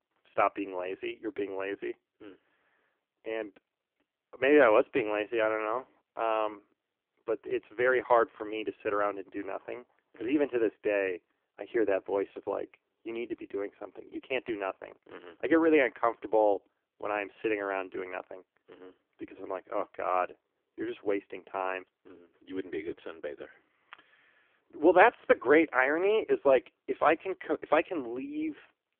"Stop being lazy! You're being lazy." Hmm. And maybe I was being lazy. I don't know. Um, but it's very hard for me to sit around and do nothing because mm-hmm. even to this day, I hear that voice of like, "You need to be doing something. You can't do nothing." Mm-hmm. I get really uncomfortable when I am sitting around doing nothing mm-hmm. because I'm like, "Oh God, you're just wasting time." Mm-hmm. You wouldn't be a good sunbather. Well, that's the great irony. Is like if I can co- if I can leave